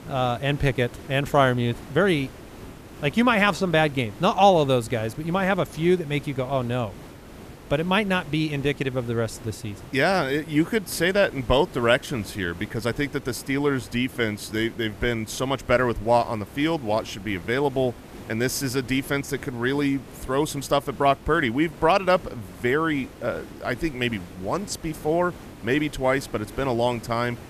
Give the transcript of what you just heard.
and Pickett and Fryermuth very like you might have some bad games, not all of those guys, but you might have a few that make you go, "Oh no!" But it might not be indicative of the rest of the season. Yeah, it, you could say that in both directions here because I think that the Steelers defense—they—they've been so much better with Watt on the field. Watt should be available, and this is a defense that could really throw some stuff at Brock Purdy. We've brought it up very—I uh, think maybe once before, maybe twice, but it's been a long time.